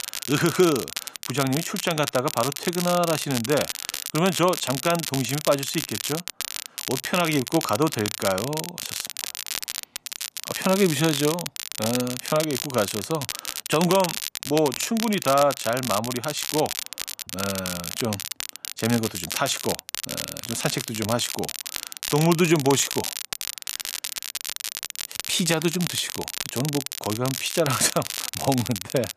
으흐흐! 부장님이 출장 갔다가 바로 퇴근하라 하시는데 그러면 저 잠깐 동심에 빠질 수 있겠죠? 옷 편하게 입고 가도 될까요? 하셨습니다. 편하게 입으셔야죠. 편하게 입고 가셔서, 점검, 뭐, 충분히 다잘 마무리 하시고, 좀, 재있는 것도 좀 타시고, 좀 산책도 좀 하시고, 동물도 좀 보시고, 피자도 좀 드시고, 저는 뭐, 거기 가면 피자를 항상 먹는데,